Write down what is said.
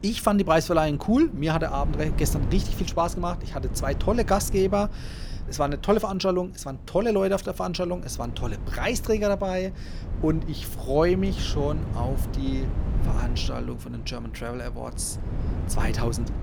Ich fand die Preisverleihung cool. Mir hat der Abend gestern richtig viel Spaß gemacht. Ich hatte zwei tolle Gastgeber. Es war eine tolle Veranstaltung. Es waren tolle Leute auf der Veranstaltung. Es waren tolle Preisträger dabei. Und ich freue mich schon auf die Veranstaltung von den German Travel Awards